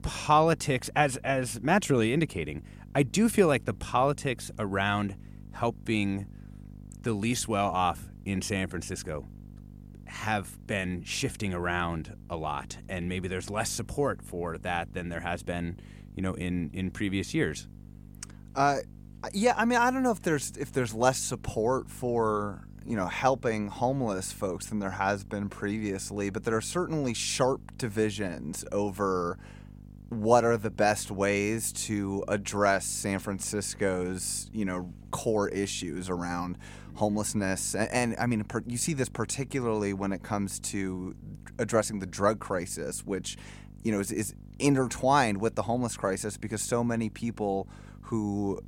politics, as as Matt's really indicating, I do feel like the politics around helping the least well off in San Francisco have been shifting around a lot, and maybe there's less support for that than there has been, you know, in, in previous years. uh yeah. I mean, I don't know if there's if there's less support for. You know, helping homeless folks than there has been previously. But there are certainly sharp divisions over what are the best ways to address San Francisco's, you know, core issues around homelessness. And, and I mean, per, you see this particularly when it comes to addressing the drug crisis, which, you know, is, is intertwined with the homeless crisis because so many people who,